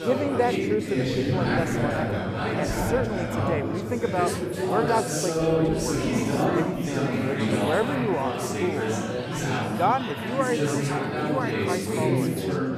giving that truth to the people in Thessalonica. And certainly today, when you think about where God's placed you at your workplace, maybe family, neighborhood, wherever you are, school. That God, if you are a Christian, if you are a Christ follower,